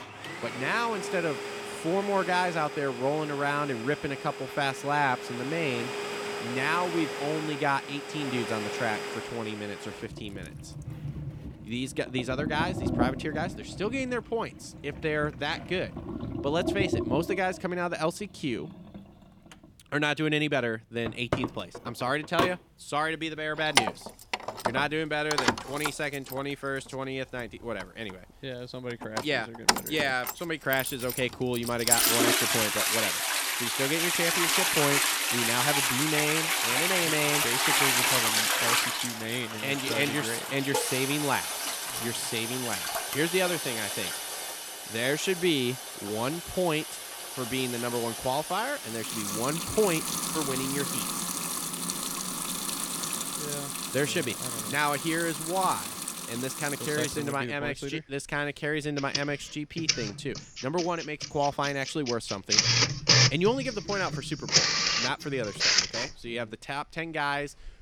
but now instead of four more guys out there rolling around and ripping a couple fast laps in the main now we've only got 18 dudes on the track for 20 minutes or 15 minutes these, these other guys these privateer guys they're still getting their points if they're that good but let's face it most of the guys coming out of the lcq are not doing any better than 18th place i'm sorry to tell you sorry to be the bearer of bad news you're not doing better than 22nd, 21st, 20th, 19th, whatever. Anyway. Yeah, if somebody crashes, yeah, they're getting better. Yeah, here. if somebody crashes, okay, cool. You might have got one extra point, but whatever. So you're still getting your championship points. We now have a B main and an A main. Basically just have a LCQ main and and you and you're, and you're saving laps. You're mm-hmm. saving laps. Here's the other thing I think. There should be one point for being the number one qualifier, and there should be one point for winning your heat. Yeah. There yeah, should be. I don't know now here is why. And this kind of so carries into my MXG this kinda carries into my MXGP thing too. Number one, it makes qualifying actually worth something. And you only give the point out for Super Pole, not for the other stuff. Okay. So you have the top ten guys